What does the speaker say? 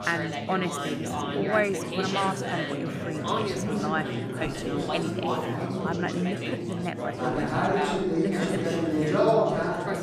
and honestly this is always when i'm asked kind of what your free tips in life or coaching anything i'm like look at the network around you look at the people that you are